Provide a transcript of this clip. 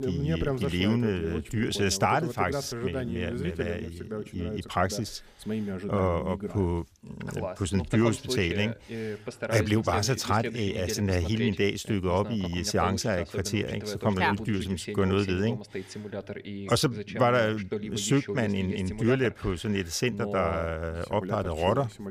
de, de levende dyr. Så jeg startede faktisk med, med, med at være i, i, i praksis og, og på, på sådan et dyrehospital. Og jeg blev bare så træt af, at sådan hele min dag stykket op i seancer af et kvarter, ikke? så kom der ja. nogle dyr, som skulle noget ved, ikke? Og så var der søgt man en, en dyrlæge på sådan et center, der opdragte rotter